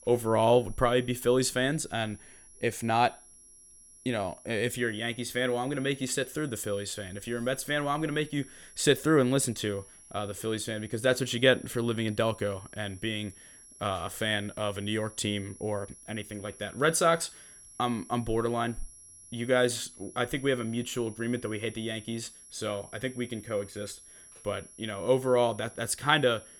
overall would probably be Phillies fans. And if not, you know, if you're a Yankees fan, well, I'm gonna make you sit through the Phillies fan. If you're a Mets fan, well, I'm gonna make you sit through and listen to uh, the Phillies fan because that's what you get for living in Delco and being uh, a fan of a New York team or anything like that. Red Sox, I'm I'm borderline. You guys, I think we have a mutual agreement that we hate the Yankees, so I think we can coexist. But you know, overall, that that's kind of